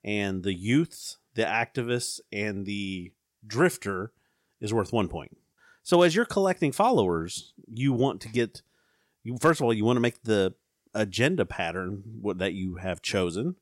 and the youth, the activists, and the drifter is worth one point. So as you're collecting followers, you want to get first of all, you want to make the agenda pattern that you have chosen,